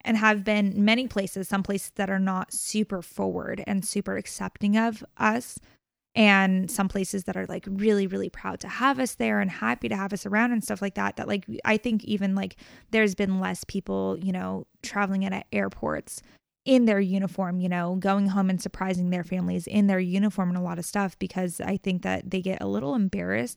and have been many places, some places that are not super forward and super accepting of us and some places that are like really really proud to have us there and happy to have us around and stuff like that that like I think even like there's been less people, you know, traveling in, at airports in their uniform, you know, going home and surprising their families in their uniform and a lot of stuff because I think that they get a little